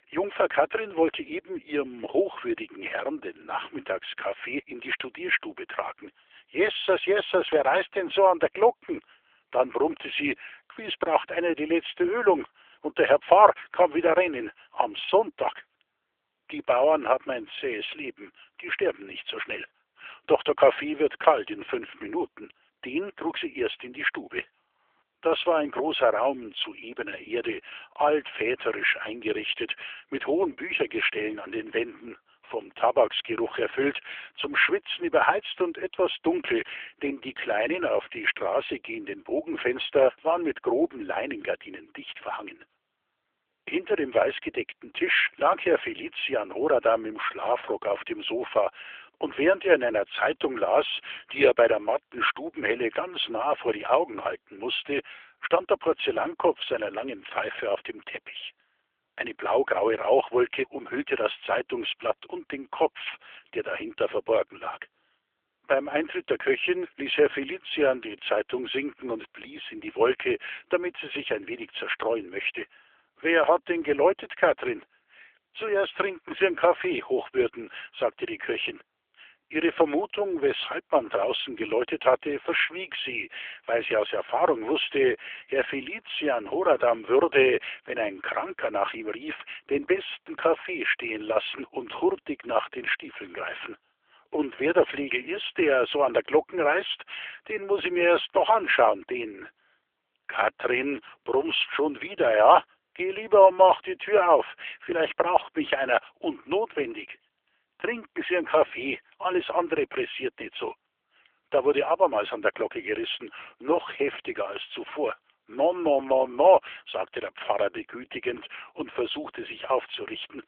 Jungfer Katrin wollte eben ihrem hochwürdigen Herrn den Nachmittagskaffee in die Studierstube tragen. »Jessas, yes, jessas, wer reist denn so an der Glocken?« Dann brummte sie, "Quis braucht einer die letzte Ölung.« Und der Herr Pfarr kam wieder rennen, am Sonntag. »Die Bauern haben ein zähes Leben, die sterben nicht so schnell. Doch der Kaffee wird kalt in fünf Minuten. Den trug sie erst in die Stube.« das war ein großer Raum zu ebener Erde, altväterisch eingerichtet, mit hohen Büchergestellen an den Wänden, vom Tabaksgeruch erfüllt, zum Schwitzen überheizt und etwas dunkel, denn die kleinen auf die Straße gehenden Bogenfenster waren mit groben Leinengardinen dicht verhangen. Hinter dem weißgedeckten Tisch lag Herr Felician Horadam im Schlafrock auf dem Sofa, und während er in einer Zeitung las, die er bei der matten Stubenhelle ganz nah vor die Augen halten musste, stand der Porzellankopf seiner langen Pfeife auf dem Teppich. Eine blaugraue Rauchwolke umhüllte das Zeitungsblatt und den Kopf, der dahinter verborgen lag. Beim Eintritt der Köchin ließ Herr Felician die Zeitung sinken und blies in die Wolke, damit sie sich ein wenig zerstreuen möchte. Wer hat denn geläutet, Katrin? Zuerst trinken Sie einen Kaffee, Hochwürden, sagte die Köchin. Ihre Vermutung, weshalb man draußen geläutet hatte, verschwieg sie, weil sie aus Erfahrung wußte, Herr Felician Horadam würde, wenn ein Kranker nach ihm rief, den besten Kaffee stehen lassen und hurtig nach den Stiefeln greifen. Und wer der Flegel ist, der so an der Glocken reißt, den muß ich mir erst noch anschauen, den. Katrin, brumst schon wieder, ja? Geh lieber und mach die Tür auf, vielleicht braucht mich einer und notwendig. Trinken Sie einen Kaffee, alles andere pressiert nicht so. Da wurde abermals an der Glocke gerissen, noch heftiger als zuvor. Non, non, non, non, sagte der Pfarrer begütigend und versuchte, sich aufzurichten.